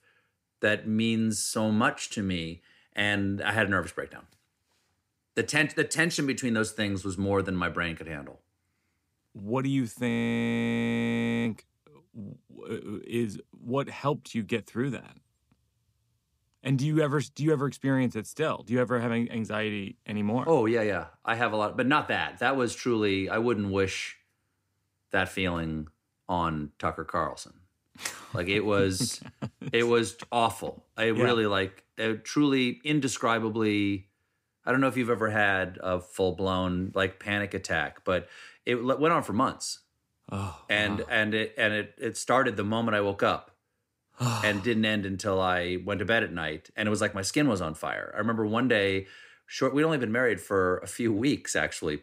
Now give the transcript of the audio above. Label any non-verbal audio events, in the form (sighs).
that means so much to me and i had a nervous breakdown the, ten- the tension between those things was more than my brain could handle what do you think W- is what helped you get through that? And do you ever do you ever experience it still? Do you ever have any anxiety anymore? Oh yeah, yeah, I have a lot, but not that. That was truly I wouldn't wish that feeling on Tucker Carlson. Like it was, (laughs) it was awful. I yeah. really like, truly indescribably. I don't know if you've ever had a full blown like panic attack, but it went on for months. Oh, and wow. and it and it it started the moment I woke up (sighs) and didn't end until I went to bed at night. And it was like my skin was on fire. I remember one day, short we'd only been married for a few weeks, actually.